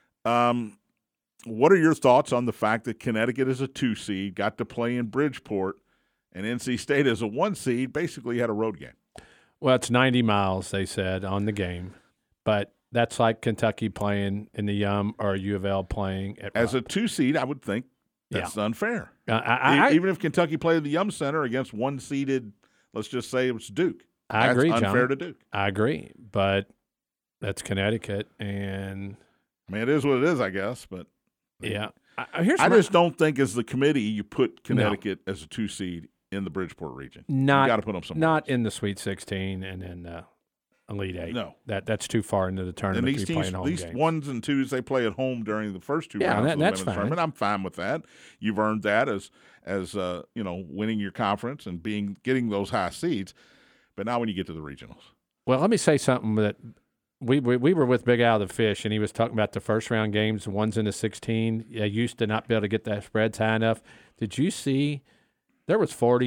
um, what are your thoughts on the fact that Connecticut is a two seed got to play in Bridgeport and NC State as a one seed basically had a road game? Well, it's 90 miles, they said, on the game. But that's like Kentucky playing in the yum or U of L playing at. As rub. a two seed, I would think. That's yeah. unfair. Uh, I, e- I, even if Kentucky played the Yum Center against one seeded, let's just say it was Duke. I that's agree, unfair John. unfair to Duke. I agree, but that's Connecticut and I man it is what it is, I guess, but yeah. I, here's I just I, don't think as the committee you put Connecticut no. as a two seed in the Bridgeport region. Not, you got to put them somewhere. Not else. in the Sweet 16 and then uh, Elite eight. No. That, that's too far into the tournament. And these to be playing teams, these games. ones and twos, they play at home during the first two yeah, rounds that, of the that's fine, tournament. It? I'm fine with that. You've earned that as as uh, you know, winning your conference and being getting those high seeds. But now when you get to the regionals. Well, let me say something that we we, we were with Big Al of the Fish and he was talking about the first round games, the ones in the 16. I yeah, used to not be able to get that spreads high enough. Did you see there was